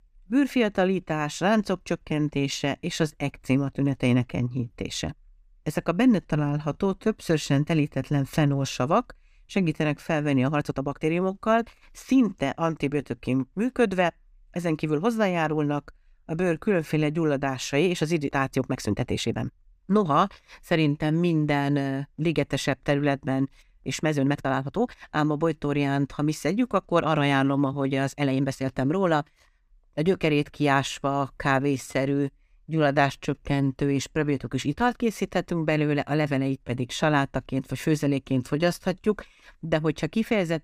Bőrfiatalítás, ráncok csökkentése és az ekcima tüneteinek enyhítése. Ezek a benne található többszörsen telítetlen fenolsavak, segítenek felvenni a harcot a baktériumokkal, szinte antibiotikum működve, ezen kívül hozzájárulnak a bőr különféle gyulladásai és az irritációk megszüntetésében. Noha szerintem minden ligetesebb területben és mezőn megtalálható, ám a bojtóriánt, ha mi szedjük, akkor arra ajánlom, ahogy az elején beszéltem róla, a gyökerét kiásva kávé-szerű gyulladás csökkentő és probiotikus is italt készíthetünk belőle, a leveleit pedig salátaként vagy főzeléként fogyaszthatjuk, de hogyha